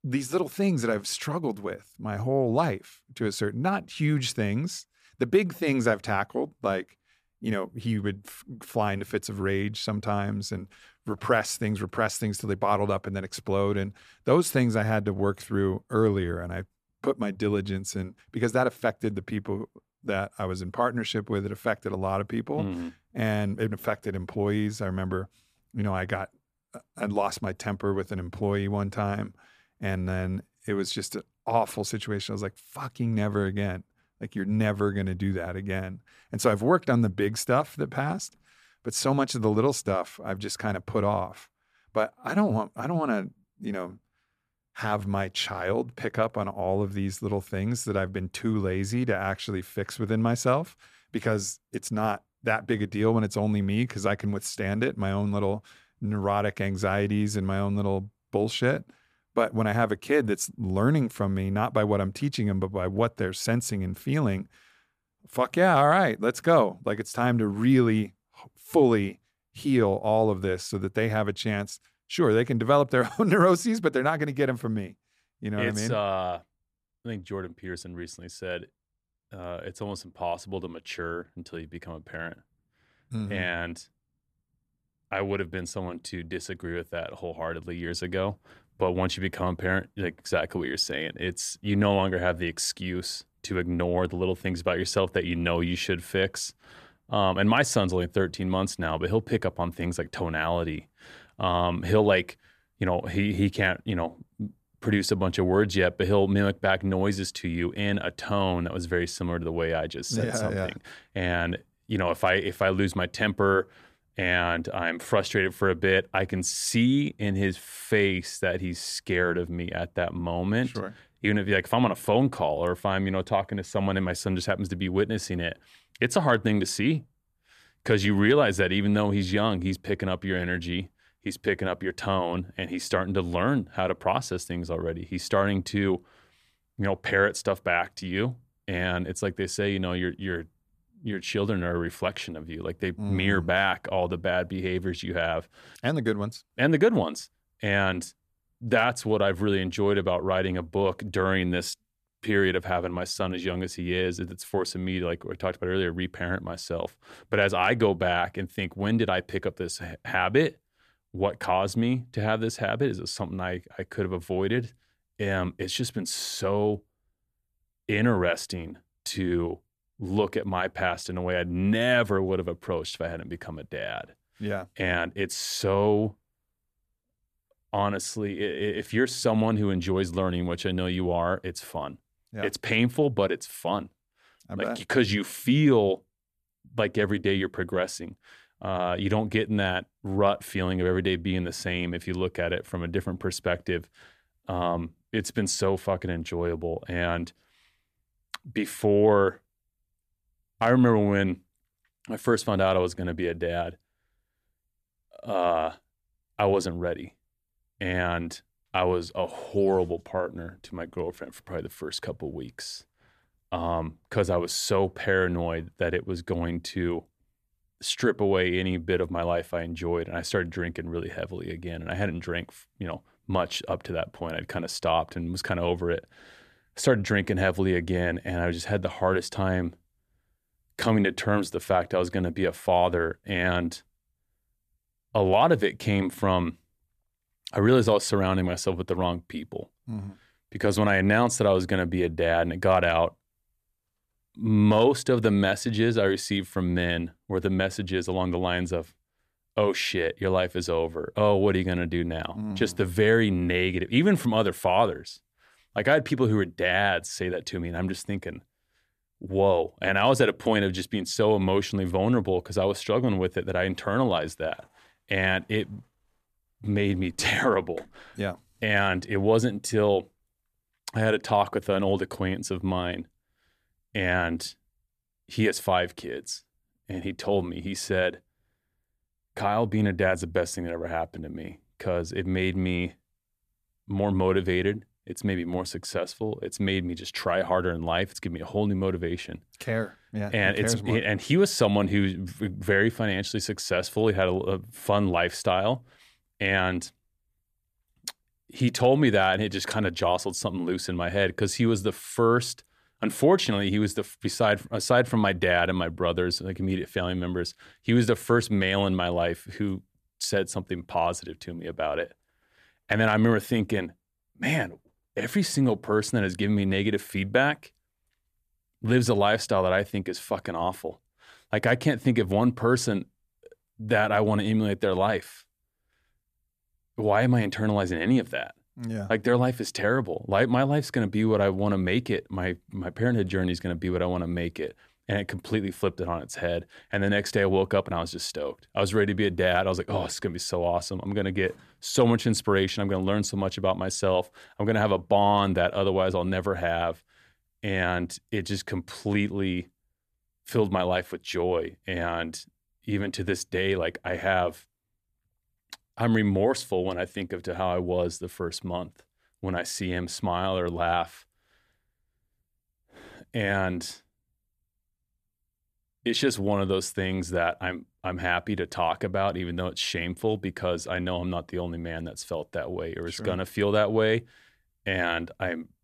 These little things that I've struggled with my whole life to a certain not huge things. The big things I've tackled like you know, he would f- fly into fits of rage sometimes and repress things, repress things till they bottled up and then explode and those things I had to work through earlier and I Put my diligence in because that affected the people that I was in partnership with. It affected a lot of people mm-hmm. and it affected employees. I remember, you know, I got, I lost my temper with an employee one time. And then it was just an awful situation. I was like, fucking never again. Like, you're never going to do that again. And so I've worked on the big stuff that passed, but so much of the little stuff I've just kind of put off. But I don't want, I don't want to, you know, have my child pick up on all of these little things that I've been too lazy to actually fix within myself because it's not that big a deal when it's only me because I can withstand it, my own little neurotic anxieties and my own little bullshit. But when I have a kid that's learning from me, not by what I'm teaching them, but by what they're sensing and feeling, fuck yeah, all right, let's go. Like it's time to really fully heal all of this so that they have a chance sure they can develop their own neuroses but they're not going to get them from me you know what it's, i mean uh, i think jordan peterson recently said uh, it's almost impossible to mature until you become a parent mm-hmm. and i would have been someone to disagree with that wholeheartedly years ago but once you become a parent exactly what you're saying it's you no longer have the excuse to ignore the little things about yourself that you know you should fix um, and my son's only 13 months now but he'll pick up on things like tonality um, he'll like, you know, he, he can't you know produce a bunch of words yet, but he'll mimic back noises to you in a tone that was very similar to the way I just said yeah, something. Yeah. And you know, if I if I lose my temper and I'm frustrated for a bit, I can see in his face that he's scared of me at that moment. Sure. Even if like if I'm on a phone call or if I'm you know talking to someone and my son just happens to be witnessing it, it's a hard thing to see because you realize that even though he's young, he's picking up your energy. He's picking up your tone and he's starting to learn how to process things already. He's starting to, you know, parrot stuff back to you. And it's like they say, you know, your your, your children are a reflection of you. Like they mm. mirror back all the bad behaviors you have. And the good ones. And the good ones. And that's what I've really enjoyed about writing a book during this period of having my son as young as he is. It's forcing me to, like we talked about earlier, reparent myself. But as I go back and think, when did I pick up this ha- habit? what caused me to have this habit is it something I, I could have avoided and it's just been so interesting to look at my past in a way i never would have approached if i hadn't become a dad Yeah, and it's so honestly if you're someone who enjoys learning which i know you are it's fun yeah. it's painful but it's fun like, because you feel like every day you're progressing uh, you don't get in that rut feeling of everyday being the same if you look at it from a different perspective um, it's been so fucking enjoyable and before i remember when i first found out i was going to be a dad uh, i wasn't ready and i was a horrible partner to my girlfriend for probably the first couple weeks because um, i was so paranoid that it was going to strip away any bit of my life i enjoyed and i started drinking really heavily again and i hadn't drank you know much up to that point i'd kind of stopped and was kind of over it I started drinking heavily again and i just had the hardest time coming to terms with the fact i was going to be a father and a lot of it came from i realized i was surrounding myself with the wrong people mm-hmm. because when i announced that i was going to be a dad and it got out most of the messages I received from men were the messages along the lines of, oh shit, your life is over. Oh, what are you going to do now? Mm. Just the very negative, even from other fathers. Like I had people who were dads say that to me, and I'm just thinking, whoa. And I was at a point of just being so emotionally vulnerable because I was struggling with it that I internalized that. And it made me terrible. Yeah. And it wasn't until I had a talk with an old acquaintance of mine and he has five kids and he told me he said kyle being a dad's the best thing that ever happened to me because it made me more motivated it's maybe more successful it's made me just try harder in life it's given me a whole new motivation care yeah, and, it's, and he was someone who was very financially successful he had a, a fun lifestyle and he told me that and it just kind of jostled something loose in my head because he was the first Unfortunately, he was the, aside from my dad and my brothers, like immediate family members, he was the first male in my life who said something positive to me about it. And then I remember thinking, man, every single person that has given me negative feedback lives a lifestyle that I think is fucking awful. Like, I can't think of one person that I want to emulate their life. Why am I internalizing any of that? Yeah. Like their life is terrible. Like my life's gonna be what I wanna make it. My my parenthood journey is gonna be what I want to make it. And it completely flipped it on its head. And the next day I woke up and I was just stoked. I was ready to be a dad. I was like, oh, it's gonna be so awesome. I'm gonna get so much inspiration. I'm gonna learn so much about myself. I'm gonna have a bond that otherwise I'll never have. And it just completely filled my life with joy. And even to this day, like I have I'm remorseful when I think of to how I was the first month, when I see him smile or laugh. And it's just one of those things that'm I'm, I'm happy to talk about, even though it's shameful, because I know I'm not the only man that's felt that way or is sure. going to feel that way, and I'm